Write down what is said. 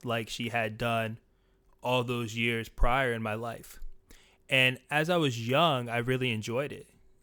like she had done all those years prior in my life and as i was young i really enjoyed it